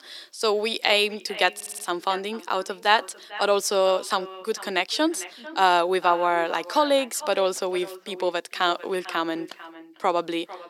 So we aim to get some funding out of that, but also some good connections mm-hmm. uh, with our like colleagues, but also with people that com- will come and probably.